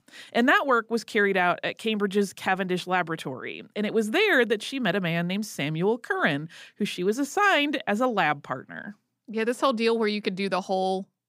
And that work was carried out at Cambridge's Cavendish Laboratory. And it was there that she met a man named Samuel Curran, who she was assigned as a lab partner. Yeah, this whole deal where you could do the whole